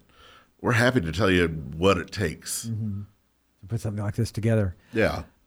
we're happy to tell you what it takes. To mm-hmm. put something like this together. Yeah.